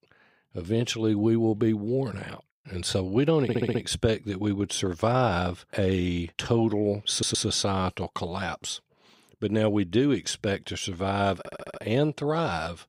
Eventually, we will be worn out. And so, we don't expect that we would survive a total societal collapse. But now we do expect to survive and thrive